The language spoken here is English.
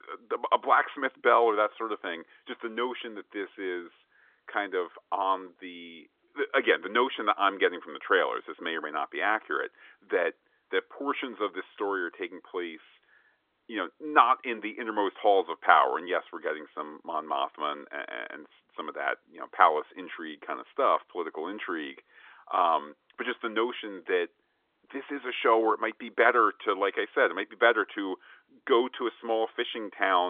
a blacksmith bell or that sort of thing just the notion that this is kind of on the again the notion that i'm getting from the trailers this may or may not be accurate that that portions of this story are taking place you know not in the innermost halls of power and yes we're getting some mon mothman and, and some of that you know palace intrigue kind of stuff political intrigue um, but just the notion that this is a show where it might be better to like I said, it might be better to go to a small fishing